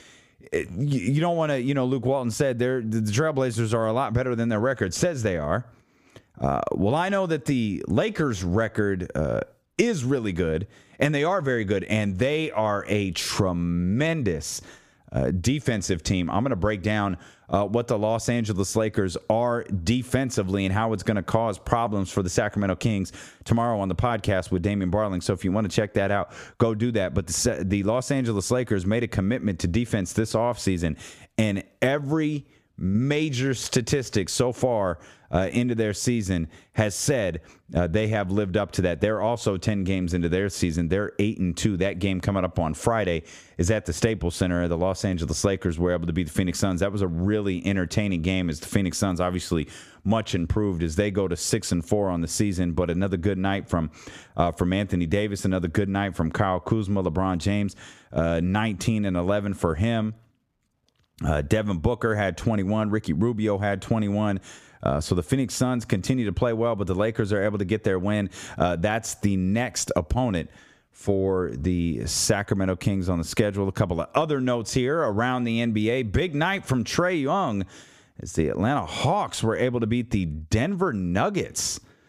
you don't want to, you know, Luke Walton said the Trailblazers are a lot better than their record says they are. Uh, well, I know that the Lakers' record uh, is really good, and they are very good, and they are a tremendous uh, defensive team. I'm going to break down uh, what the Los Angeles Lakers are defensively and how it's going to cause problems for the Sacramento Kings. Tomorrow on the podcast with Damian Barling. So if you want to check that out, go do that. But the, the Los Angeles Lakers made a commitment to defense this offseason, and every major statistic so far uh, into their season has said uh, they have lived up to that. They're also 10 games into their season. They're 8 and 2. That game coming up on Friday is at the Staples Center. The Los Angeles Lakers were able to beat the Phoenix Suns. That was a really entertaining game as the Phoenix Suns obviously. Much improved as they go to six and four on the season, but another good night from uh, from Anthony Davis, another good night from Kyle Kuzma, LeBron James, uh, nineteen and eleven for him. Uh, Devin Booker had twenty one, Ricky Rubio had twenty one, uh, so the Phoenix Suns continue to play well, but the Lakers are able to get their win. Uh, that's the next opponent for the Sacramento Kings on the schedule. A couple of other notes here around the NBA: big night from Trey Young. As the Atlanta Hawks were able to beat the Denver Nuggets